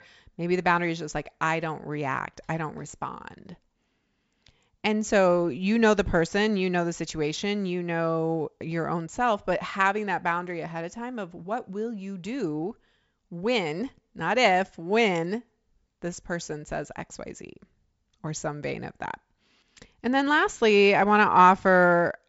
maybe the boundary is just like, I don't react, I don't respond. And so you know the person, you know the situation, you know your own self, but having that boundary ahead of time of what will you do when, not if, when this person says XYZ or some vein of that. And then lastly, I wanna offer